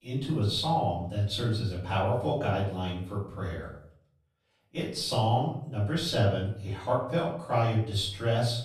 into a psalm that serves as a powerful guideline for prayer. It's Psalm number seven, a heartfelt cry of distress,